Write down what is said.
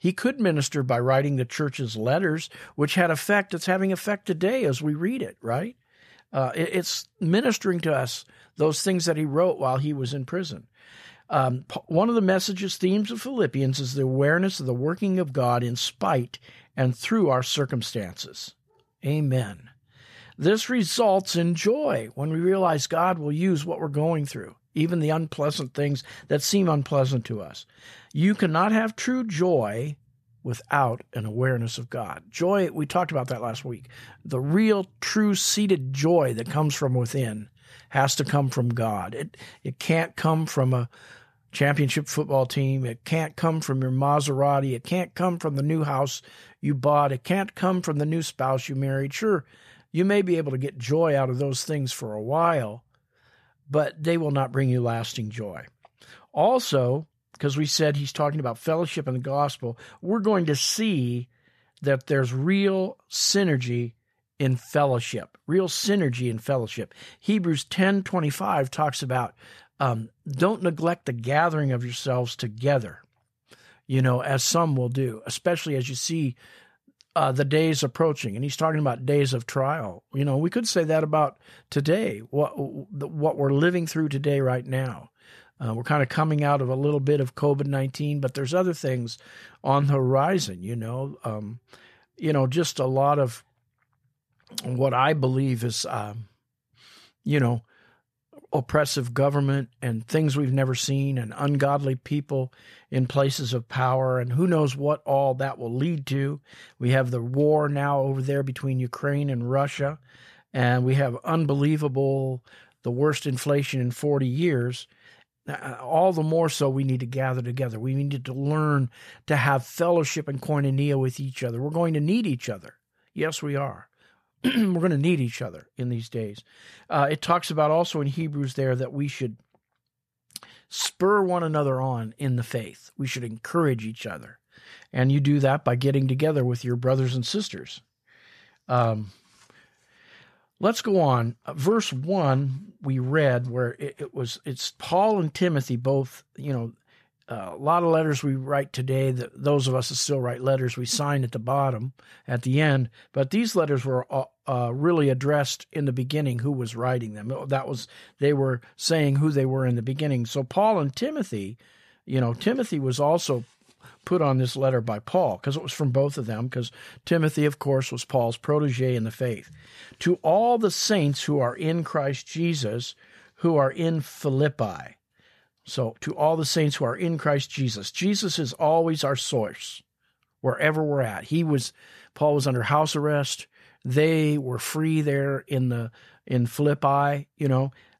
He could minister by writing the church's letters, which had effect. It's having effect today as we read it. Right, uh, it, it's ministering to us those things that he wrote while he was in prison. Um, one of the messages themes of philippians is the awareness of the working of god in spite and through our circumstances amen this results in joy when we realize god will use what we're going through even the unpleasant things that seem unpleasant to us you cannot have true joy without an awareness of god joy we talked about that last week the real true seated joy that comes from within has to come from God. It it can't come from a championship football team. It can't come from your Maserati. It can't come from the new house you bought. It can't come from the new spouse you married. Sure, you may be able to get joy out of those things for a while, but they will not bring you lasting joy. Also, because we said he's talking about fellowship and the gospel, we're going to see that there's real synergy in fellowship, real synergy in fellowship. Hebrews ten twenty five talks about um, don't neglect the gathering of yourselves together. You know, as some will do, especially as you see uh, the days approaching, and he's talking about days of trial. You know, we could say that about today, what what we're living through today, right now. Uh, we're kind of coming out of a little bit of COVID nineteen, but there's other things on the horizon. You know, um, you know, just a lot of. What I believe is, um, you know, oppressive government and things we've never seen and ungodly people in places of power and who knows what all that will lead to. We have the war now over there between Ukraine and Russia and we have unbelievable, the worst inflation in 40 years. All the more so, we need to gather together. We need to learn to have fellowship and koinonia with each other. We're going to need each other. Yes, we are. we're going to need each other in these days uh, it talks about also in hebrews there that we should spur one another on in the faith we should encourage each other and you do that by getting together with your brothers and sisters um, let's go on verse 1 we read where it, it was it's paul and timothy both you know uh, a lot of letters we write today that those of us that still write letters we sign at the bottom at the end but these letters were uh, uh, really addressed in the beginning who was writing them that was they were saying who they were in the beginning so paul and timothy you know timothy was also put on this letter by paul because it was from both of them because timothy of course was paul's protege in the faith to all the saints who are in christ jesus who are in philippi so to all the saints who are in Christ Jesus, Jesus is always our source, wherever we're at. He was, Paul was under house arrest; they were free there in the in Philippi, you know. Uh,